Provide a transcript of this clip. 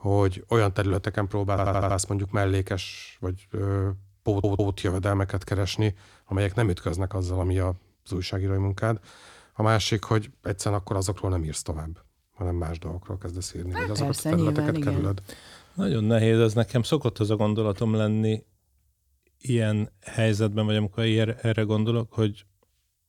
hogy olyan területeken próbálsz mondjuk mellékes, vagy ö, pótjövedelmeket keresni, amelyek nem ütköznek azzal, ami az újságírói munkád. A másik, hogy egyszerűen akkor azokról nem írsz tovább hanem más dolgokról kezdesz írni, hogy hát, azokat a területeket nyilván, Nagyon nehéz, ez nekem szokott az a gondolatom lenni ilyen helyzetben, vagy amikor ér- erre gondolok, hogy,